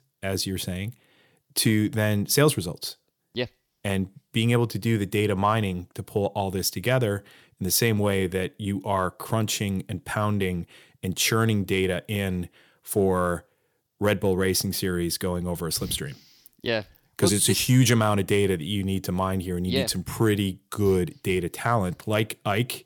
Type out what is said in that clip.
as you're saying, to then sales results. And being able to do the data mining to pull all this together in the same way that you are crunching and pounding and churning data in for Red Bull Racing Series going over a slipstream. Yeah. Because it's, it's a huge amount of data that you need to mine here. And you yeah. need some pretty good data talent like Ike,